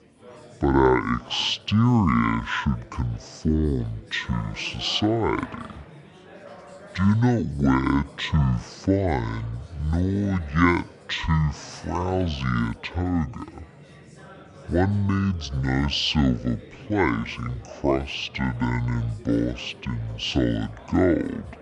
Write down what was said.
but our exterior should conform to society. Do not wear too fine nor yet too frowsy a toga. One needs no silver plate encrusted and embossed in solid gold,